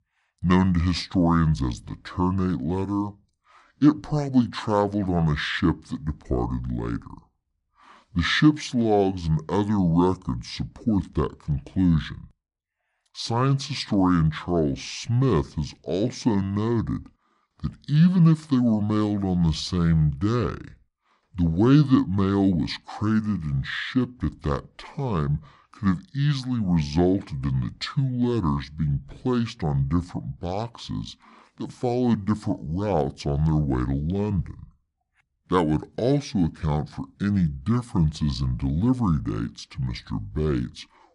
known to historians as the turnate letter, it probably traveled on a ship that departed later. The ship's logs and other records support that conclusion. Science historian Charles Smith has also noted that even if they were mailed on the same day, the way that mail was created and shipped at that time could have easily resulted in the two letters being placed on different boxes that followed different routes on their way to London. That would also account for any differences in delivery dates to Mr. Bates